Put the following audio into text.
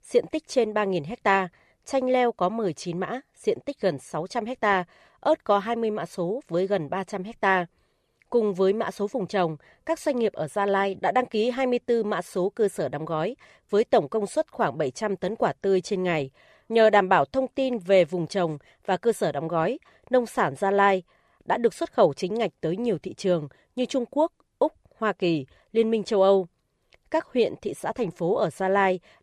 diện tích trên 3.000 hecta. Chanh leo có 19 mã, diện tích gần 600 hecta, ớt có 20 mã số với gần 300 hecta. Cùng với mã số vùng trồng, các doanh nghiệp ở Gia Lai đã đăng ký 24 mã số cơ sở đóng gói với tổng công suất khoảng 700 tấn quả tươi trên ngày. Nhờ đảm bảo thông tin về vùng trồng và cơ sở đóng gói, nông sản Gia Lai đã được xuất khẩu chính ngạch tới nhiều thị trường như Trung Quốc, Úc, Hoa Kỳ, Liên minh châu Âu. Các huyện, thị xã thành phố ở Gia Lai